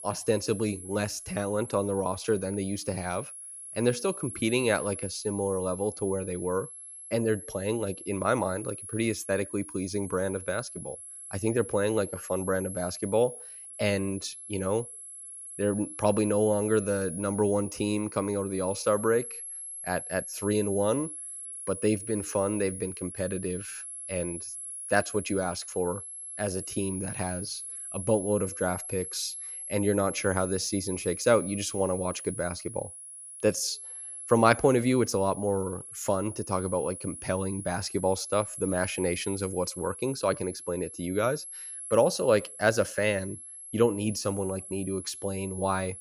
ostensibly less talent on the roster than they used to have and they're still competing at like a similar level to where they were and they're playing like in my mind like a pretty aesthetically pleasing brand of basketball. I think they're playing like a fun brand of basketball and, you know, they're probably no longer the number 1 team coming out of the All-Star break at at 3 and 1, but they've been fun, they've been competitive, and that's what you ask for as a team that has a boatload of draft picks and you're not sure how this season shakes out, you just want to watch good basketball. That's from my point of view it's a lot more fun to talk about like compelling basketball stuff the machinations of what's working so i can explain it to you guys but also like as a fan you don't need someone like me to explain why